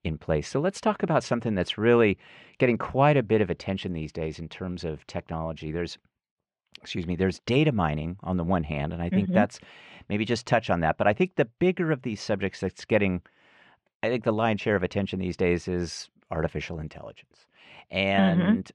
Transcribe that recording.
in place. So let's talk about something that's really getting quite a bit of attention these days in terms of technology. There's, excuse me, there's data mining on the one hand. And I Mm -hmm. think that's maybe just touch on that. But I think the bigger of these subjects that's getting, i think the lion's share of attention these days is artificial intelligence and